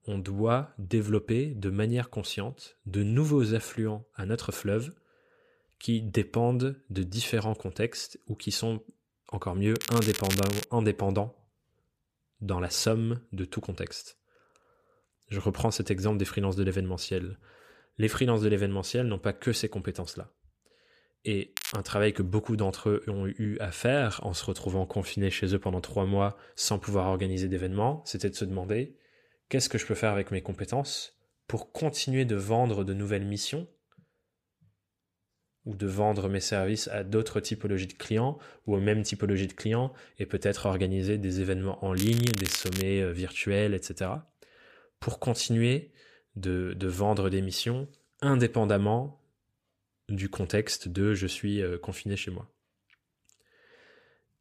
on doit développer de manière consciente de nouveaux affluents à notre fleuve qui dépendent de différents contextes ou qui sont encore mieux indépendants, indépendants dans la somme de tout contexte. Je reprends cet exemple des freelances de l'événementiel. Les freelances de l'événementiel n'ont pas que ces compétences-là. Et un travail que beaucoup d'entre eux ont eu à faire en se retrouvant confinés chez eux pendant trois mois sans pouvoir organiser d'événements, c'était de se demander qu'est-ce que je peux faire avec mes compétences pour continuer de vendre de nouvelles missions ou de vendre mes services à d'autres typologies de clients ou aux mêmes typologies de clients et peut-être organiser des événements en ligne, des sommets virtuels, etc. Pour continuer... De, de vendre des missions indépendamment du contexte de je suis confiné chez moi.